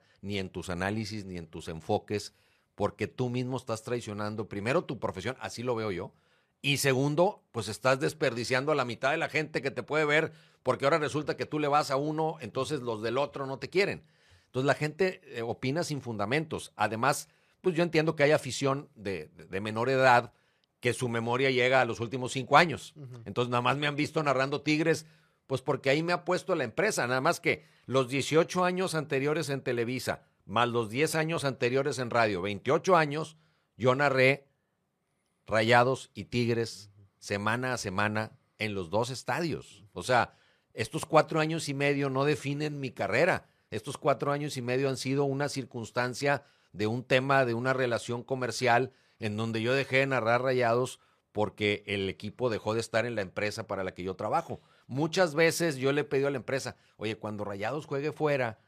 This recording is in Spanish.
ni en tus análisis, ni en tus enfoques, porque tú mismo estás traicionando primero tu profesión, así lo veo yo, y segundo, pues estás desperdiciando a la mitad de la gente que te puede ver, porque ahora resulta que tú le vas a uno, entonces los del otro no te quieren. Entonces la gente opina sin fundamentos. Además, pues yo entiendo que hay afición de, de menor edad que su memoria llega a los últimos cinco años. Entonces nada más me han visto narrando tigres. Pues porque ahí me ha puesto la empresa, nada más que los 18 años anteriores en Televisa, más los 10 años anteriores en Radio, 28 años, yo narré Rayados y Tigres semana a semana en los dos estadios. O sea, estos cuatro años y medio no definen mi carrera, estos cuatro años y medio han sido una circunstancia de un tema, de una relación comercial en donde yo dejé de narrar Rayados porque el equipo dejó de estar en la empresa para la que yo trabajo. Muchas veces yo le he pedido a la empresa, oye, cuando Rayados juegue fuera